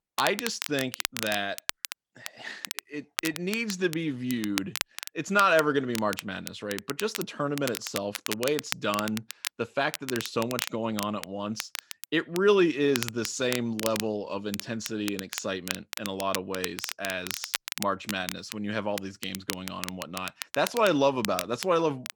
i just think that it it needs to be viewed it's not ever going to be march madness right but just the tournament itself the way it's done the fact that there's so much going on at once it really is the same level of intensity and excitement in a lot of ways as March Madness, when you have all these games going on and whatnot. That's what I love about it. That's what I love